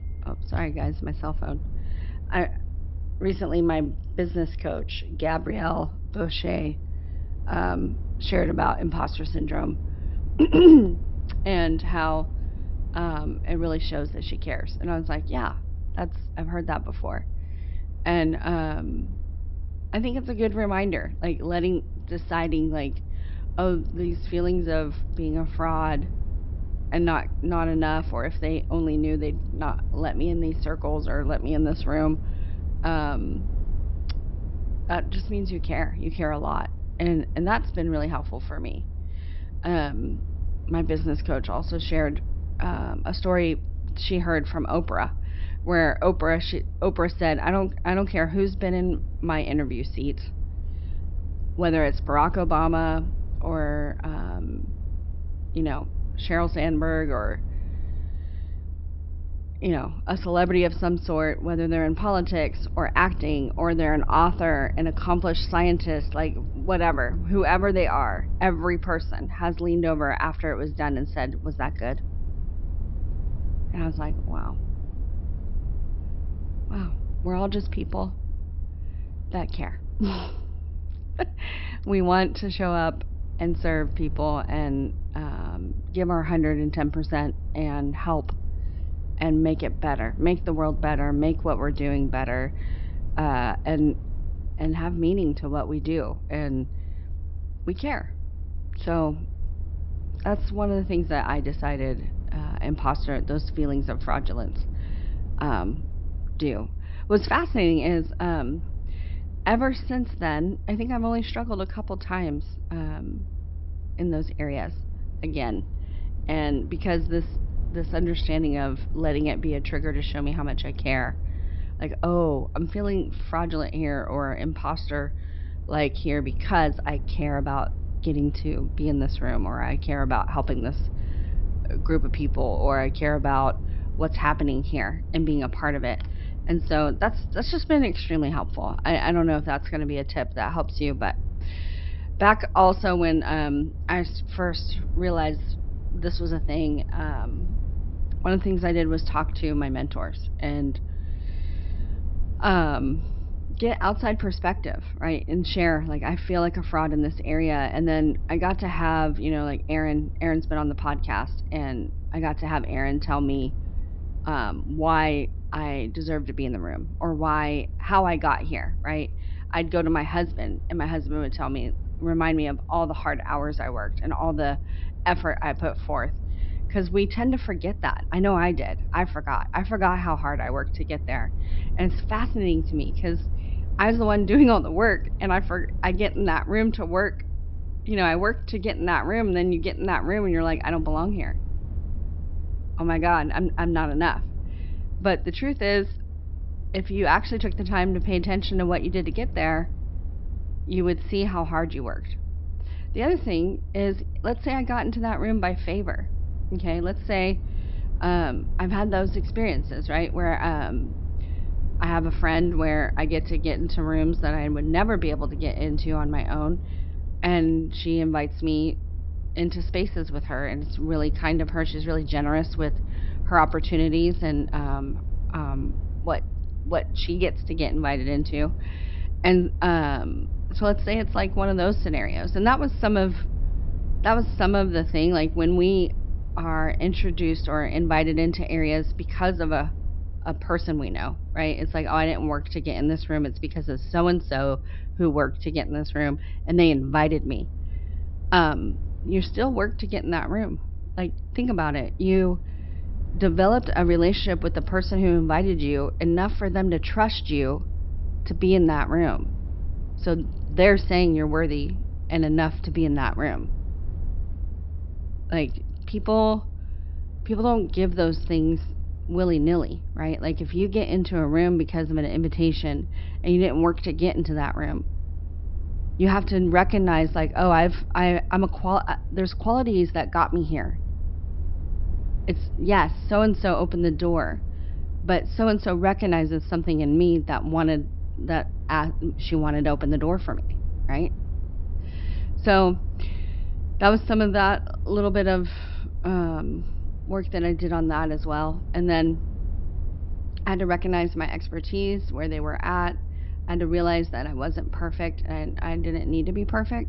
oh sorry guys my cell phone I Recently, my business coach, Gabrielle Boucher, um, shared about imposter syndrome and how um, it really shows that she cares. And I was like, yeah, that's I've heard that before. And um, I think it's a good reminder, like letting deciding like, oh, these feelings of being a fraud and not not enough. Or if they only knew they'd not let me in these circles or let me in this room um that just means you care you care a lot and and that's been really helpful for me um my business coach also shared um a story she heard from oprah where oprah she, oprah said i don't i don't care who's been in my interview seat whether it's barack obama or um you know sheryl sandberg or you know, a celebrity of some sort, whether they're in politics or acting or they're an author, an accomplished scientist, like whatever, whoever they are, every person has leaned over after it was done and said, Was that good? And I was like, Wow. Wow. We're all just people that care. we want to show up and serve people and um, give our 110% and help. And make it better. Make the world better. Make what we're doing better, uh, and and have meaning to what we do. And we care. So that's one of the things that I decided. Uh, imposter those feelings of fraudulence um, do. What's fascinating is, um, ever since then, I think I've only struggled a couple times um, in those areas. Again, and because this this understanding of letting it be a trigger to show me how much i care like oh i'm feeling fraudulent here or imposter like here because i care about getting to be in this room or i care about helping this group of people or i care about what's happening here and being a part of it and so that's that's just been extremely helpful i, I don't know if that's going to be a tip that helps you but back also when um i first realized this was a thing. Um, one of the things I did was talk to my mentors and um, get outside perspective, right? And share, like, I feel like a fraud in this area. And then I got to have, you know, like Aaron, Aaron's been on the podcast and I got to have Aaron tell me um why I deserve to be in the room or why, how I got here, right? I'd go to my husband and my husband would tell me, remind me of all the hard hours I worked and all the, effort i put forth because we tend to forget that i know i did i forgot i forgot how hard i worked to get there and it's fascinating to me because i was the one doing all the work and i for i get in that room to work you know i work to get in that room and then you get in that room and you're like i don't belong here oh my god i'm i'm not enough but the truth is if you actually took the time to pay attention to what you did to get there you would see how hard you worked the other thing is let's say i got into that room by favor okay let's say um, i've had those experiences right where um, i have a friend where i get to get into rooms that i would never be able to get into on my own and she invites me into spaces with her and it's really kind of her she's really generous with her opportunities and um, um, what what she gets to get invited into and um so let's say it's like one of those scenarios, and that was some of that was some of the thing. like when we are introduced or invited into areas because of a, a person we know, right? It's like, oh, I didn't work to get in this room. It's because of so and so who worked to get in this room, and they invited me. Um, you still work to get in that room. Like think about it. You developed a relationship with the person who invited you enough for them to trust you to be in that room so they're saying you're worthy and enough to be in that room like people people don't give those things willy-nilly right like if you get into a room because of an invitation and you didn't work to get into that room you have to recognize like oh i've I, i'm a qual there's qualities that got me here it's yes so-and-so opened the door but so-and-so recognizes something in me that wanted that as she wanted to open the door for me, right? So that was some of that little bit of um, work that I did on that as well. And then I had to recognize my expertise, where they were at. I had to realize that I wasn't perfect, and I didn't need to be